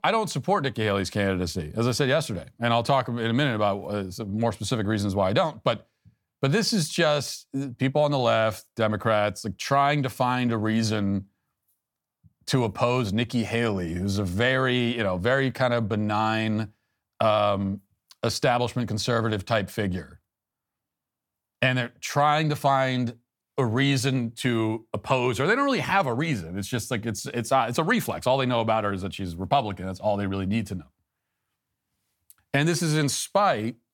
I don't support Nikki Haley's candidacy, as I said yesterday, and I'll talk in a minute about some more specific reasons why I don't. But but this is just people on the left, Democrats, like trying to find a reason to oppose Nikki Haley, who's a very you know very kind of benign. Um, establishment conservative type figure and they're trying to find a reason to oppose her they don't really have a reason it's just like it's it's it's a reflex all they know about her is that she's republican that's all they really need to know and this is in spite